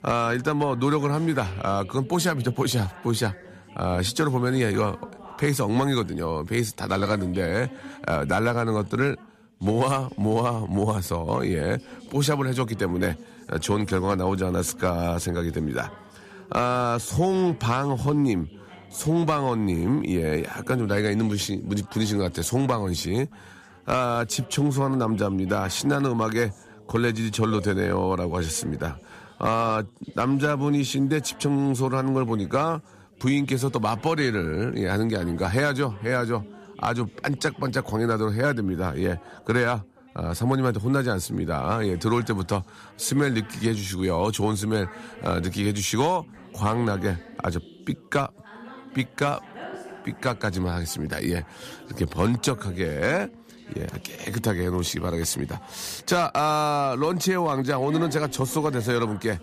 아 일단 뭐 노력을 합니다 아 그건 뽀샵이죠 뽀샵 뽀샵 아 실제로 보면 예, 이거 페이스 엉망이거든요 페이스 다날아갔는데아날아가는 것들을 모아 모아 모아서 예 뽀샵을 해줬기 때문에 좋은 결과가 나오지 않았을까 생각이 됩니다 아 송방헌 님 송방헌 님예 약간 좀 나이가 있는 분이신 분이신 것 같아요 송방헌 씨아집 청소하는 남자입니다 신나는 음악에 걸레질이 절로 되네요라고 하셨습니다. 아, 남자분이신데 집 청소를 하는 걸 보니까 부인께서 또 맞벌이를 예, 하는 게 아닌가. 해야죠, 해야죠. 아주 반짝반짝 광이 나도록 해야 됩니다. 예, 그래야, 아, 사모님한테 혼나지 않습니다. 예, 들어올 때부터 스멜 느끼게 해주시고요. 좋은 스멜, 아, 어, 느끼게 해주시고, 광나게 아주 삐까, 삐까, 삐까까지만 하겠습니다. 예. 이렇게 번쩍하게 예. 깨끗하게 해놓으시기 바라겠습니다. 자, 아, 런치의 왕자 오늘은 제가 젖소가 돼서 여러분께